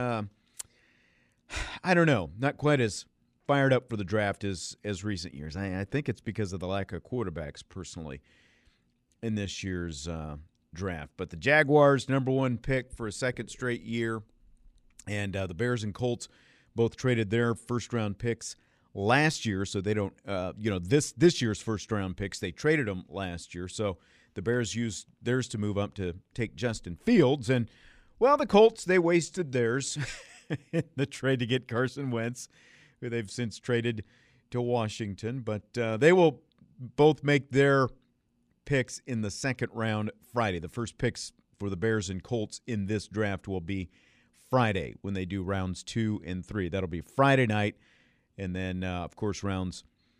i don't know not quite as fired up for the draft as as recent years i, I think it's because of the lack of quarterbacks personally in this year's uh, draft. But the Jaguars, number one pick for a second straight year. And uh, the Bears and Colts both traded their first round picks last year. So they don't, uh, you know, this this year's first round picks, they traded them last year. So the Bears used theirs to move up to take Justin Fields. And, well, the Colts, they wasted theirs in the trade to get Carson Wentz, who they've since traded to Washington. But uh, they will both make their. Picks in the second round Friday. The first picks for the Bears and Colts in this draft will be Friday when they do rounds two and three. That'll be Friday night. And then, uh, of course, rounds